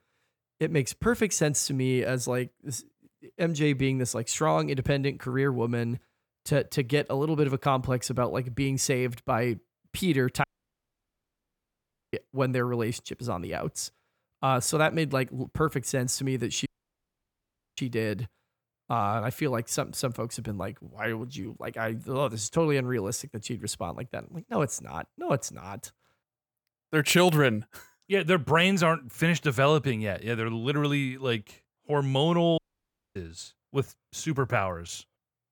it makes perfect sense to me as like this, mj being this like strong independent career woman to, to get a little bit of a complex about like being saved by peter time when their relationship is on the outs uh, so that made like perfect sense to me that she she did uh, and I feel like some some folks have been like, "Why would you like?" I oh, this is totally unrealistic that you'd respond like that. I'm like, "No, it's not. No, it's not." They're children. Yeah, their brains aren't finished developing yet. Yeah, they're literally like hormonal messes with superpowers.